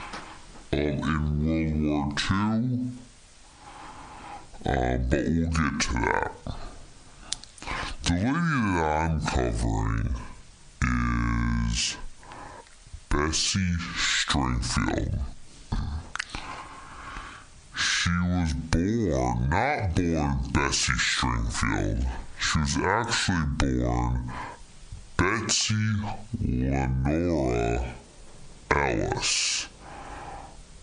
um in world war two um uh, but we'll get to that the lady that i'm covering is bessie stringfield she was born not born bessie stringfield she was actually born betsy lenora ellis